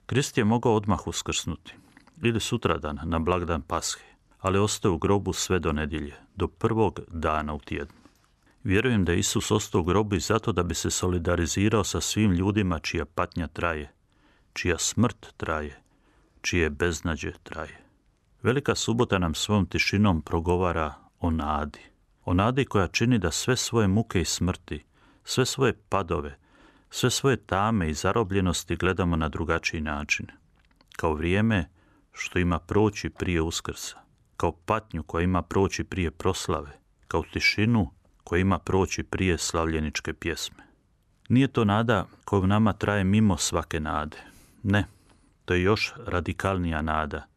Krist je mogao odmah uskrsnuti, ili sutradan, na blagdan Pashe, ali ostaje u grobu sve do nedjelje, do prvog dana u tjednu. Vjerujem da je Isus ostao grobu zato da bi se solidarizirao sa svim ljudima čija patnja traje, čija smrt traje, čije beznađe traje. Velika subota nam svom tišinom progovara o nadi, o nadi koja čini da sve svoje muke i smrti, sve svoje padove, sve svoje tame i zarobljenosti gledamo na drugačiji način, kao vrijeme što ima proći prije uskrsa, kao patnju koja ima proći prije proslave, kao tišinu koja ima proći prije slavljeničke pjesme. Nije to nada koju nama traje mimo svake nade. Ne, to je još radikalnija nada.